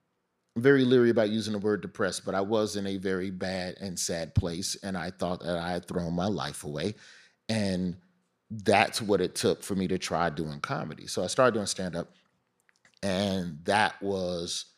very leery about using the word depressed, but I was in a very bad and sad place. And I thought that I had thrown my life away. And that's what it took for me to try doing comedy. So I started doing stand up. And that was,